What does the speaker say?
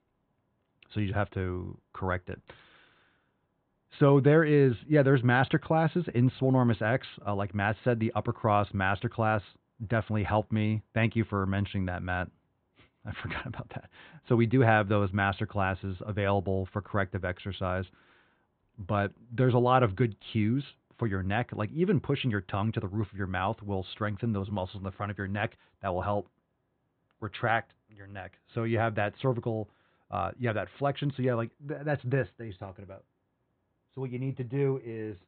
so you have to correct it so there is yeah there's master classes in swanormous x uh, like matt said the upper cross master class definitely helped me thank you for mentioning that matt i forgot about that so we do have those master classes available for corrective exercise but there's a lot of good cues for your neck. Like even pushing your tongue to the roof of your mouth will strengthen those muscles in the front of your neck. That will help retract your neck. So you have that cervical, uh, you have that flexion. So yeah, like th- that's this that he's talking about. So what you need to do is